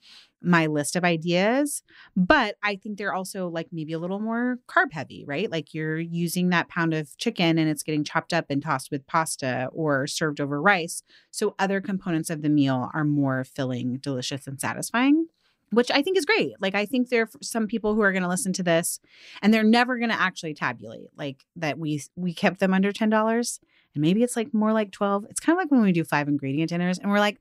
my list of ideas, but I think they're also like maybe a little more carb heavy, right? Like you're using that pound of chicken and it's getting chopped up and tossed with pasta or served over rice. So, other components of the meal are more filling, delicious, and satisfying which i think is great like i think there are some people who are going to listen to this and they're never going to actually tabulate like that we we kept them under $10 and maybe it's like more like 12 it's kind of like when we do five ingredient dinners and we're like